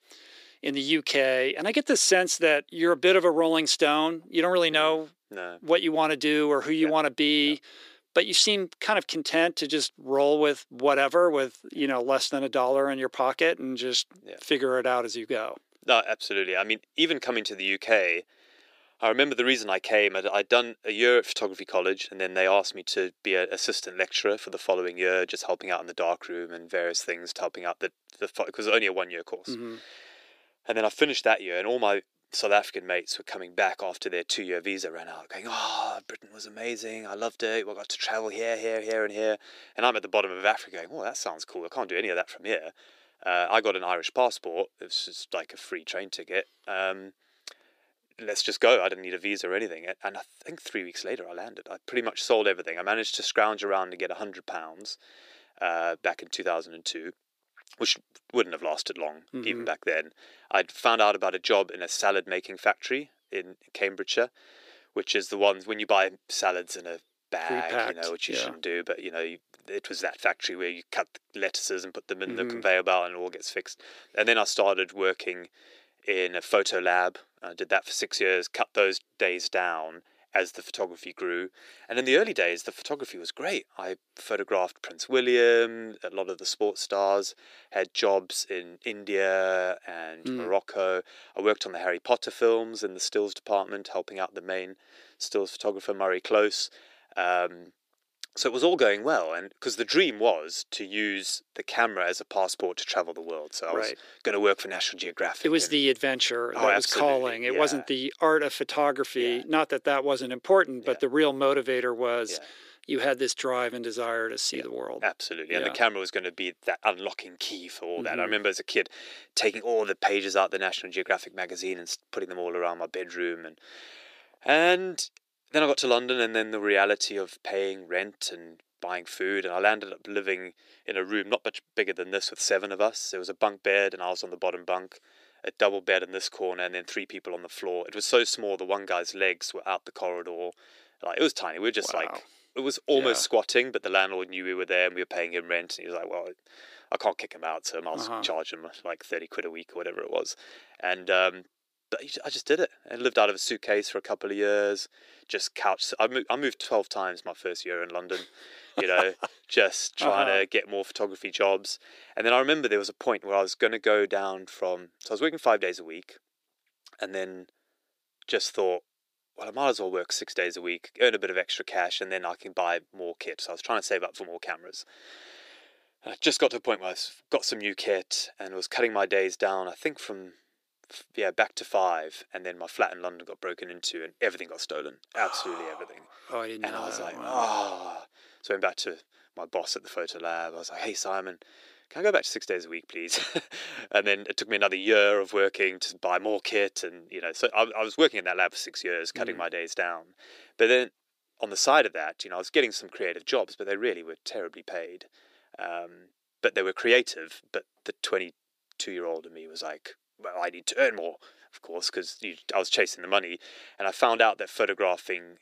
in the UK and I get the sense that you're a bit of a rolling stone. you don't really know no. No. what you want to do or who yeah. you want to be yeah. but you seem kind of content to just roll with whatever with you know less than a dollar in your pocket and just yeah. figure it out as you go. No, absolutely. I mean, even coming to the UK, I remember the reason I came. I'd, I'd done a year at photography college, and then they asked me to be an assistant lecturer for the following year, just helping out in the dark room and various things, to helping out because the, the, it was only a one year course. Mm-hmm. And then I finished that year, and all my South African mates were coming back after their two year visa ran out, going, Oh, Britain was amazing. I loved it. I got to travel here, here, here, and here. And I'm at the bottom of Africa going, Oh, that sounds cool. I can't do any of that from here. Uh, I got an Irish passport. It's just like a free train ticket. Um, Let's just go. I didn't need a visa or anything. And I think three weeks later, I landed. I pretty much sold everything. I managed to scrounge around and get a £100 back in 2002, which wouldn't have lasted long, Mm -hmm. even back then. I'd found out about a job in a salad making factory in Cambridgeshire, which is the ones when you buy salads in a Back, you know, which you yeah. shouldn't do, but you know, you, it was that factory where you cut the lettuces and put them in mm-hmm. the conveyor belt and it all gets fixed. And then I started working in a photo lab. I did that for six years, cut those days down as the photography grew. And in the early days, the photography was great. I photographed Prince William, a lot of the sports stars had jobs in India and mm. Morocco. I worked on the Harry Potter films in the stills department, helping out the main stills photographer, Murray Close. Um, so it was all going well. And because the dream was to use the camera as a passport to travel the world. So I right. was going to work for National Geographic. It was and, the adventure. Oh, that absolutely. was calling. Yeah. It wasn't the art of photography. Yeah. Not that that wasn't important, but yeah. the real motivator was yeah. you had this drive and desire to see yeah, the world. Absolutely. And yeah. the camera was going to be that unlocking key for all that. Mm-hmm. I remember as a kid taking all the pages out of the National Geographic magazine and putting them all around my bedroom. And, and, then I got to London and then the reality of paying rent and buying food. And I landed up living in a room, not much bigger than this with seven of us. It was a bunk bed and I was on the bottom bunk, a double bed in this corner. And then three people on the floor. It was so small. The one guy's legs were out the corridor. Like it was tiny. We were just wow. like, it was almost yeah. squatting, but the landlord knew we were there and we were paying him rent. And he was like, well, I can't kick him out. So I will uh-huh. charge him like 30 quid a week or whatever it was. And, um, but I just did it and lived out of a suitcase for a couple of years. Just couched. I moved, I moved 12 times my first year in London, you know, just trying uh-huh. to get more photography jobs. And then I remember there was a point where I was going to go down from, so I was working five days a week and then just thought, well, I might as well work six days a week, earn a bit of extra cash, and then I can buy more kits. So I was trying to save up for more cameras. And I just got to a point where I got some new kit and was cutting my days down, I think from, yeah, back to five, and then my flat in London got broken into, and everything got stolen. Absolutely oh, everything. Oh, I didn't and know. And I was like, ah. Oh. Oh. So I went back to my boss at the photo lab. I was like, hey, Simon, can I go back to six days a week, please? and then it took me another year of working to buy more kit. And, you know, so I, I was working in that lab for six years, cutting mm. my days down. But then on the side of that, you know, I was getting some creative jobs, but they really were terribly paid. Um, but they were creative, but the 22 year old in me was like, well, I need to earn more, of course, because I was chasing the money, and I found out that photographing